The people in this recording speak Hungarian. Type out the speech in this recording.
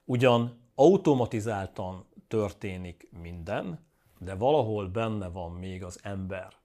ugyan automatizáltan történik minden, de valahol benne van még az ember.